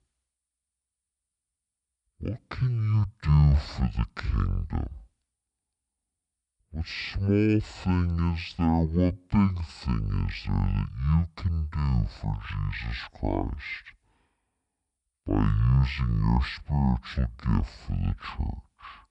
What can you do for the kingdom? What small thing is there? What big thing is there that you can do for Jesus Christ by using your spiritual gift for the church?